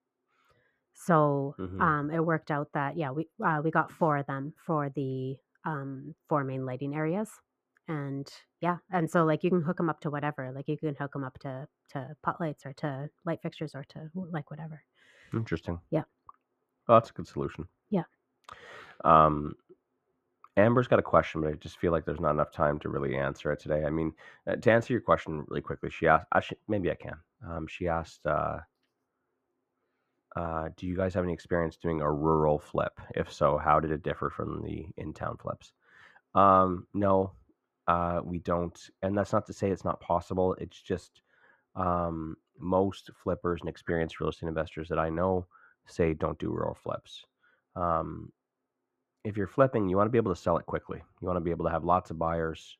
so mm-hmm. um it worked out that yeah we uh we got four of them for the um four main lighting areas and yeah and so like you can hook them up to whatever like you can hook them up to to pot lights or to light fixtures or to like whatever interesting yeah well, that's a good solution yeah um amber's got a question but i just feel like there's not enough time to really answer it today i mean uh, to answer your question really quickly she asked uh, she, maybe i can um she asked uh uh, do you guys have any experience doing a rural flip? If so, how did it differ from the in town flips? Um, no, uh, we don't. And that's not to say it's not possible. It's just um, most flippers and experienced real estate investors that I know say don't do rural flips. Um, if you're flipping, you want to be able to sell it quickly, you want to be able to have lots of buyers